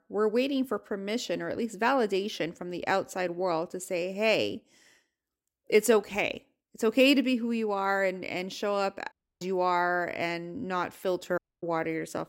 we're waiting for permission or at least validation from the outside world to say, Hey, it's okay. It's okay to be who you are and, and show up you are and not filter water